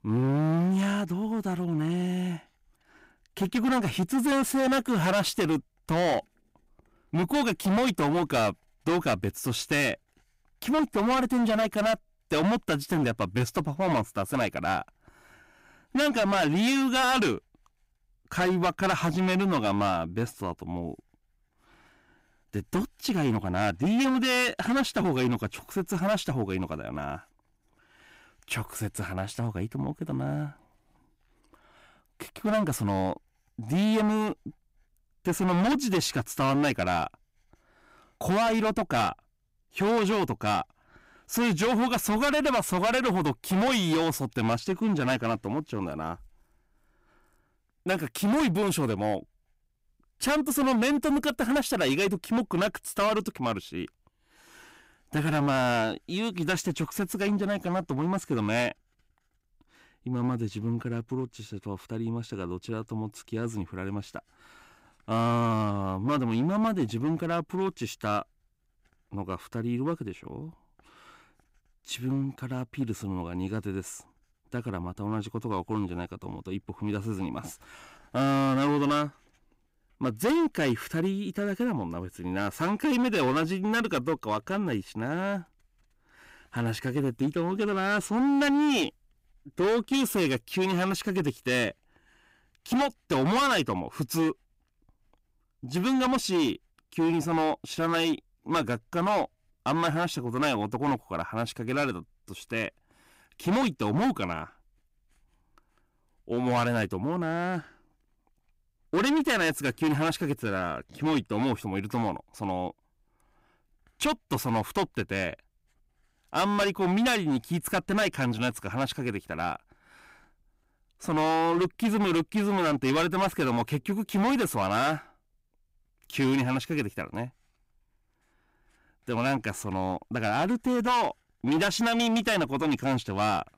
うんーいやーどうだろうね結局なんか必然性なく話してると向こうがキモいと思うかどうかは別としてキモいって思われてんじゃないかなって思った時点でやっぱベストパフォーマンス出せないからなんかまあ理由がある会話から始めるのがまあベストだと思う。でどっちがいいのかな DM で話した方がいいのか直接話した方がいいのかだよな直接話した方がいいと思うけどな結局なんかその DM ってその文字でしか伝わんないから声色とか表情とかそういう情報がそがれればそがれるほどキモい要素って増していくんじゃないかなと思っちゃうんだよな,なんかキモい文章でもちゃんとその面と向かって話したら意外とキモくなく伝わるときもあるしだからまあ勇気出して直接がいいんじゃないかなと思いますけどね今まで自分からアプローチしたとは2人いましたがどちらとも付き合わずに振られましたあーまあでも今まで自分からアプローチしたのが2人いるわけでしょ自分からアピールするのが苦手ですだからまた同じことが起こるんじゃないかと思うと一歩踏み出せずにいますああなるほどなまあ、前回2人いただけだもんな別にな3回目で同じになるかどうか分かんないしな話しかけてっていいと思うけどなそんなに同級生が急に話しかけてきてキモって思わないと思う普通自分がもし急にその知らない、まあ、学科のあんまり話したことない男の子から話しかけられたとしてキモいって思うかな思われないと思うな俺みたたいいなやつが急に話しかけてたらキモいとと思思う人もいると思うのそのちょっとその太っててあんまりこう身なりに気使ってない感じのやつが話しかけてきたらそのルッキズムルッキズムなんて言われてますけども結局キモいですわな急に話しかけてきたらねでもなんかそのだからある程度身だしなみみたいなことに関しては